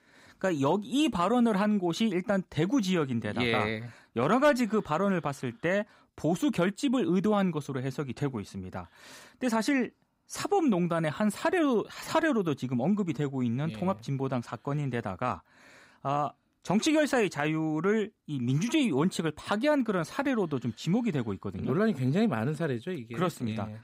여기 이 발언을 한 곳이 일단 대구 지역인데다가 여러 가지 그 발언을 봤을 때 보수 결집을 의도한 것으로 해석이 되고 있습니다. 근데 사실 사법농단의 한 사례로도 지금 언급이 되고 있는 통합진보당 사건인데다가 정치 결사의 자유를 이 민주주의 원칙을 파괴한 그런 사례로도 좀 지목이 되고 있거든요. 논란이 굉장히 많은 사례죠 이게. 그렇습니다. 예.